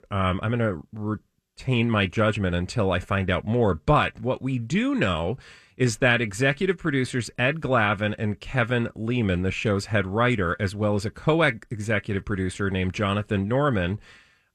um i'm gonna re- my judgment until I find out more. But what we do know is that executive producers Ed Glavin and Kevin Lehman, the show's head writer, as well as a co executive producer named Jonathan Norman,